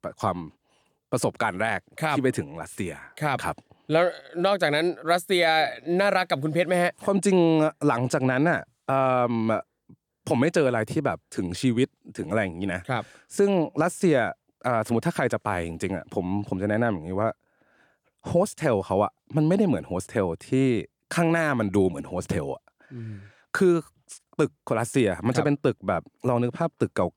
ความประสบการณ์แรกที่ไปถึงรัสเซียครับครับแล้วนอกจากนั้นรัสเซียน่ารักกับคุณเพชรไหมฮะความจริงหลังจากนั้นอ่ะเออผมไม่เจออะไรที่แบบถึงชีวิตถึงอะไรอย่างนี้นะครับซึ่งรัสเซียสมมติถ้าใครจะไปจริงๆอ่ะผมผมจะแนะนําอย่างนี้ว่าโฮสเทลเขาอ่ะมันไม่ได้เหมือนโฮสเทลที่ข้างหน้ามันดูเหมือนโฮสเทลอ่ะคือตึกรัสเซียมันจะเป็นตึกแบบเองนึกภาพตึกเ